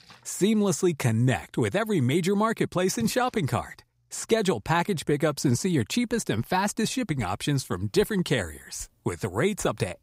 seamlessly connect with every major marketplace and shopping cart. Schedule package pickups and see your cheapest and fastest shipping options from different carriers. With rates up to